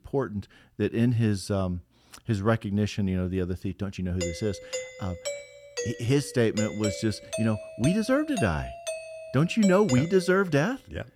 that in his um, his recognition, you know, the other thief, don't you know who this is? Uh, his statement was just, you know, we deserve to die. Don't you know we yeah. deserve death? Yeah.